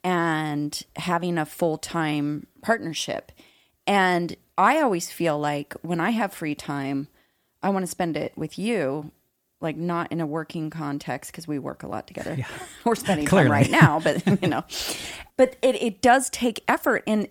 and having a full time partnership. And I always feel like when I have free time, I want to spend it with you. Like not in a working context because we work a lot together. Yeah. We're spending time right now, but you know, but it it does take effort. And